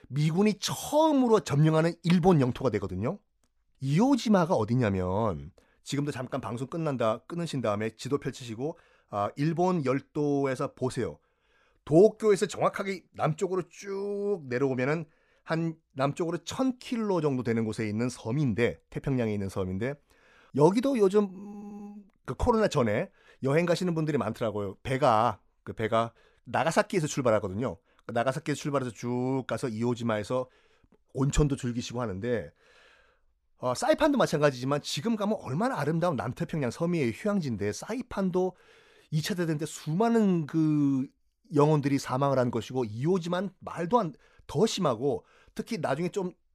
미군이 처음으로 점령하는 일본 영토가 되거든요. 이오지마가 어디냐면 지금도 잠깐 방송 끝난다 끊으신 다음에 지도 펼치시고 아, 일본 열도에서 보세요 도쿄에서 정확하게 남쪽으로 쭉 내려오면은 한 남쪽으로 천 킬로 정도 되는 곳에 있는 섬인데 태평양에 있는 섬인데 여기도 요즘 그 코로나 전에 여행 가시는 분들이 많더라고요 배가 그 배가 나가사키에서 출발하거든요. 나가사키 출발해서 쭉 가서 이오지마에서 온천도 즐기시고 하는데 어, 사이판도 마찬가지지만 지금 가면 얼마나 아름다운 남태평양 섬이에 휴양지인데 사이판도 2차 대전 때 수많은 그 영혼들이 사망을 한 것이고 이오지마 말도 안더 심하고 특히 나중에